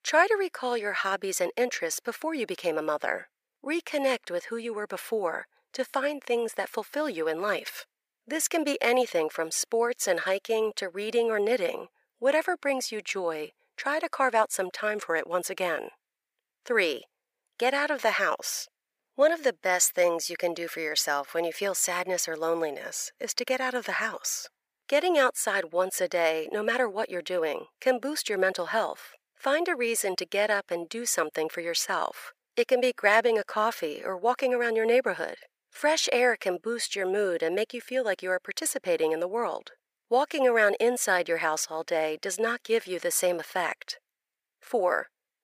Try to recall your hobbies and interests before you became a mother. Reconnect with who you were before to find things that fulfill you in life. This can be anything from sports and hiking to reading or knitting. Whatever brings you joy, try to carve out some time for it once again. Three, get out of the house. One of the best things you can do for yourself when you feel sadness or loneliness is to get out of the house. Getting outside once a day, no matter what you're doing, can boost your mental health. Find a reason to get up and do something for yourself. It can be grabbing a coffee or walking around your neighborhood. Fresh air can boost your mood and make you feel like you are participating in the world. Walking around inside your house all day does not give you the same effect. 4.